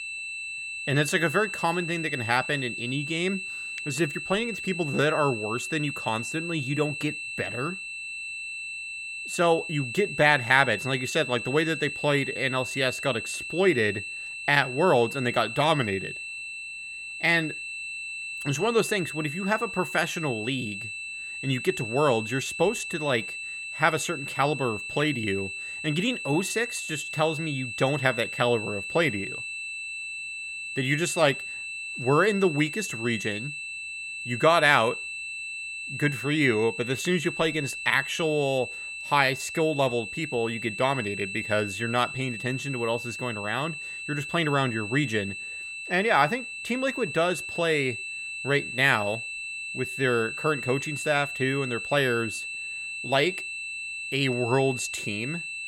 and it's like a very common thing that can happen in any game is if you're playing against people that are worse than you constantly you don't get better so you get bad habits and like you said like the way that they played in lcs got exploited at worlds and they got dominated and it's one of those things when if you have a professional league and you get to worlds you're supposed to like have a certain caliber of play to you. And getting 06 just tells me you don't have that caliber of play to you. That you just like, we're in the weakest region. You got out. Good for you. But as soon as you play against actual high skill level people, you get dominated because you're not paying attention to what else is going around. You're just playing around your region. And yeah, I think Team Liquid does play right now with their current coaching staff too and their players like a worlds team